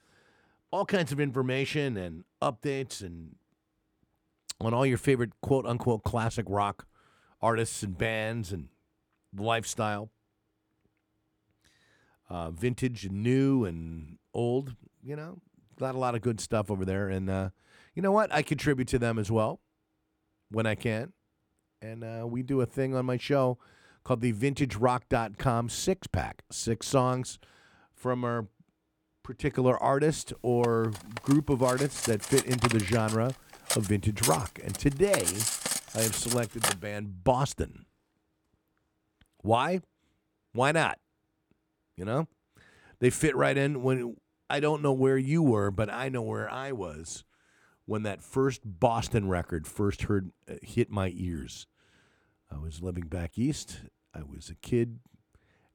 All kinds of information and updates and on all your favorite "quote unquote" classic rock artists and bands and lifestyle, uh, vintage, new and old. You know, got a lot of good stuff over there. And uh, you know what? I contribute to them as well when I can. And uh, we do a thing on my show called the Vintage Rock dot Six Pack: six songs from our. Particular artist or group of artists that fit into the genre of vintage rock, and today, I have selected the band Boston. Why? Why not? You know? They fit right in when I don't know where you were, but I know where I was, when that first Boston record first heard uh, hit my ears. I was living back east. I was a kid,